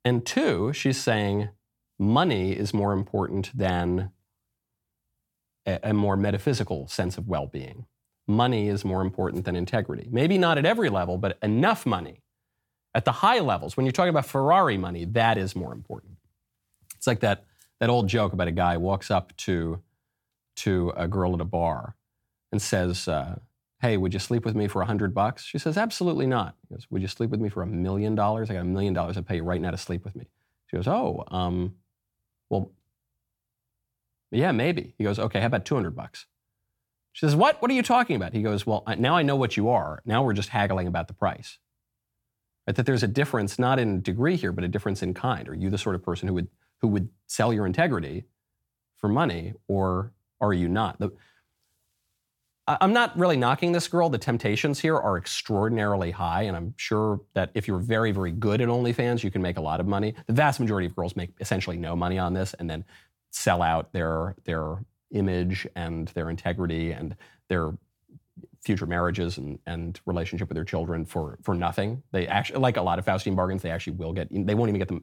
And two, she's saying money is more important than a, a more metaphysical sense of well being. Money is more important than integrity. Maybe not at every level, but enough money. At the high levels, when you're talking about Ferrari money, that is more important. It's like that, that old joke about a guy walks up to, to a girl at a bar and says, uh, hey, would you sleep with me for a 100 bucks? She says, absolutely not. He goes, would you sleep with me for a million dollars? I got a million dollars to pay you right now to sleep with me. She goes, oh, um, well, yeah, maybe. He goes, okay, how about 200 bucks? She says, what? What are you talking about? He goes, well, I, now I know what you are. Now we're just haggling about the price. But that there's a difference, not in degree here, but a difference in kind. Are you the sort of person who would who would sell your integrity for money, or are you not? The, I'm not really knocking this girl. The temptations here are extraordinarily high, and I'm sure that if you're very very good at OnlyFans, you can make a lot of money. The vast majority of girls make essentially no money on this, and then sell out their their image and their integrity and their Future marriages and, and relationship with their children for, for nothing. They actually like a lot of Faustian bargains, they actually will get they won't even get the